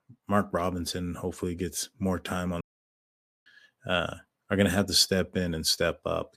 Mark Robinson. Hopefully, gets more time on Uh, are going to have to step in and step up,